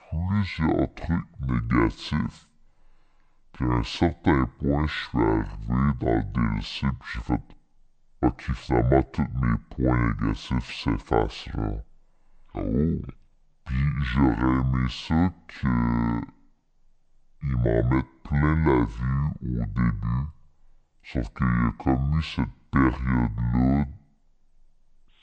trucs négatifs. Puis à un certain point, je suis arrivé dans le DLC, puis j'ai fait « Ok, finalement, tous mes points négatifs s'effacent là. » Oh! Puis j'aurais aimé ça que ils m'en mettent plein la vue au début. Sauf qu'il y a comme eu cette période-là. De...